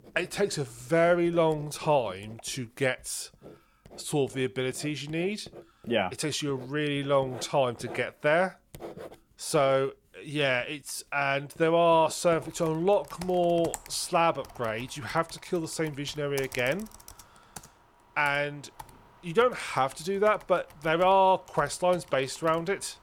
It it takes a very long time to get sort of the abilities you need. Yeah. It takes you a really long time to get there. So, yeah, it's, and there are, so to unlock more slab upgrades, you have to kill the same visionary again. And you don't have to do that, but there are quest lines based around it.